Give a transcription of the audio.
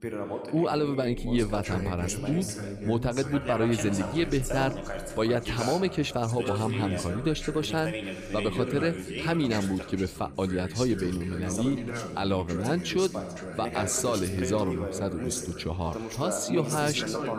او علاوه بر اینکه یه وطن پرست بود معتقد بود برای زندگی بهتر باید تمام کشورها با هم همکاری داشته باشند و به خاطر همینم بود که به فعالیت‌های بین‌المللی علاقمند شد و از سال 1924 تا 38